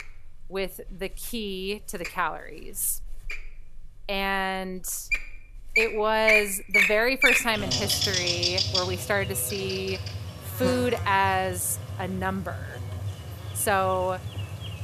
with the key to the calories. And it was the very first time in history where we started to see food as a number. So